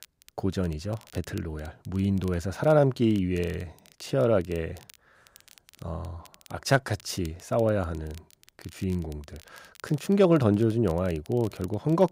고전이죠. 배틀로얄. 무인도에서 살아남기 위해 치열하게, 어, 악착같이 싸워야 하는 그 주인공들. 큰 충격을 던져준 영화이고, 결국